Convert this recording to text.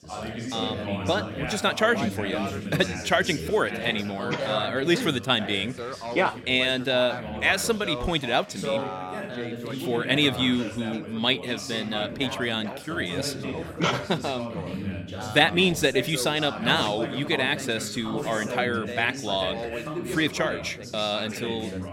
um, but we're just not charging for you, charging for it anymore, uh, or at least for the time being. Yeah. And uh, as somebody pointed out to me, for any of you who might have been uh, Patreon curious, um, that means that if you sign up now, you get access to our entire backlog free of charge uh, until.